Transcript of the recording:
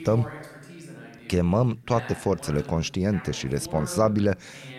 chemăm toate forțele conștiente și responsabile